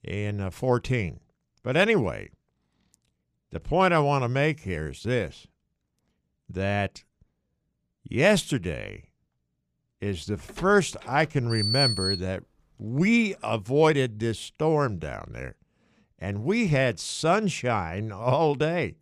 in uh, 14 but anyway the point i want to make here is this that yesterday is the first i can remember that we avoided this storm down there and we had sunshine all day